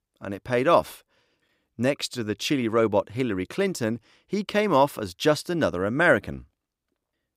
and it paid off. Next to the chilly robot Hillary Clinton, he came off as just another American.